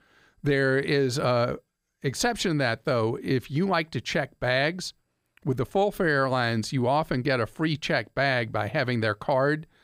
there is a exception that though if you like to check bags with the full fare airlines you often get a free check bag by having their card